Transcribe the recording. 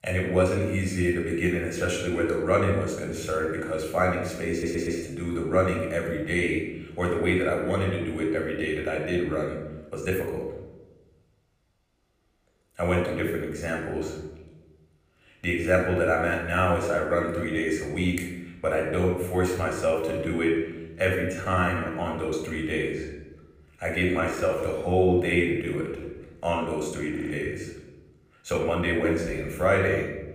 And it wasn't easy in the beginning, especially where the running was concerned, because finding space to do the running every day or the way that I wanted to do it every day that I did run was difficult. I went through different examples. The example that I'm at now is I run three days a week, but I don't force myself to do it every time on those three days. I give myself the whole day to do it on those three days. So, Monday, Wednesday, and Friday,